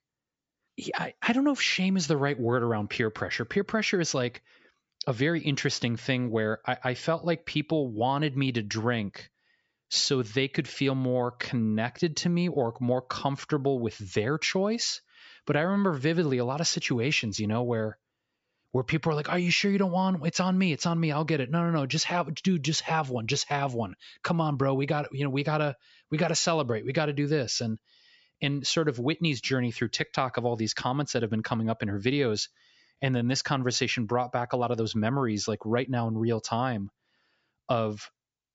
I I don't know if shame is the right word around peer pressure. Peer pressure is like a very interesting thing where I, I felt like people wanted me to drink so they could feel more connected to me or more comfortable with their choice. But I remember vividly a lot of situations, you know, where. Where people are like, are you sure you don't want? It's on me. It's on me. I'll get it. No, no, no. Just have, dude, just have one. Just have one. Come on, bro. We got, you know, we got to, we got to celebrate. We got to do this. And, and sort of Whitney's journey through TikTok of all these comments that have been coming up in her videos. And then this conversation brought back a lot of those memories, like right now in real time of